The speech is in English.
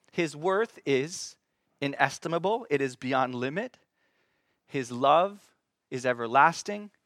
His worth is inestimable. It is beyond limit. His love is everlasting.